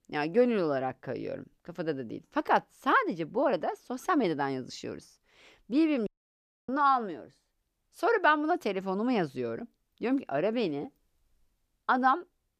Yani gönül olarak kayıyorum. Kafada da değil. Fakat sadece bu arada sosyal medyadan yazışıyoruz. Birbirimizin telefonunu almıyoruz. Sonra ben buna telefonumu yazıyorum. Diyorum ki ara beni. Adam